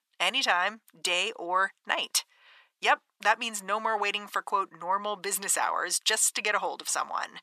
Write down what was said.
anytime, day or night. Yep, that means no more waiting for quote normal business hours just to get a hold of someone.